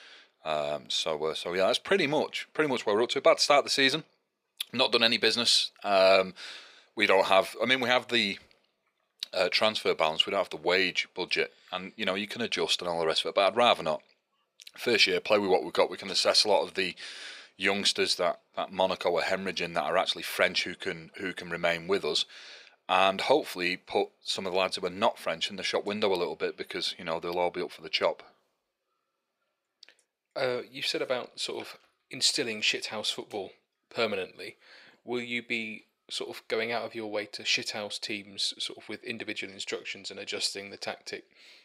so uh, so yeah, that's pretty much pretty much where we're up to. Bad start the season, not done any business. Um, we don't have, I mean, we have the uh, transfer balance. We don't have the wage budget, and you know you can adjust and all the rest of it. But I'd rather not. First year, play with what we've got. We can assess a lot of the. Youngsters that that Monaco or hemorrhaging that are actually French who can who can remain with us, and hopefully put some of the lads who are not French in the shop window a little bit because you know they'll all be up for the chop. Uh, you said about sort of instilling shit house football permanently. Will you be sort of going out of your way to shit house teams sort of with individual instructions and adjusting the tactic